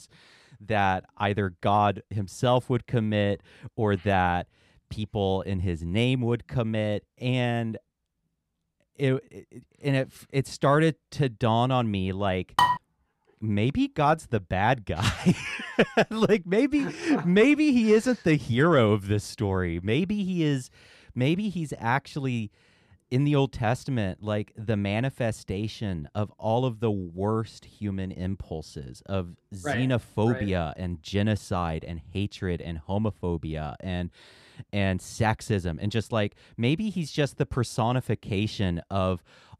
that either God himself would commit or that people in his name would commit and it and it, it started to dawn on me like Maybe God's the bad guy. like, maybe, maybe he isn't the hero of this story. Maybe he is, maybe he's actually in the Old Testament, like the manifestation of all of the worst human impulses of xenophobia right, right. and genocide and hatred and homophobia and, and sexism. And just like, maybe he's just the personification of,